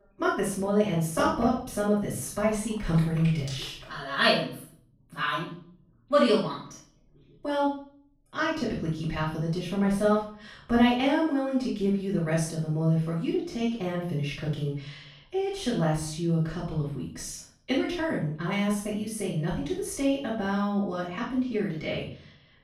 mug this mole and sop up some of this spicy, comforting dish. Alliance, fine. What do you want? Well, I typically keep half of the dish for myself, but I am willing to give you the rest of the mole for you to take and finish cooking. It should last you a couple of weeks. In return, I ask that you say nothing to the state about what happened here today.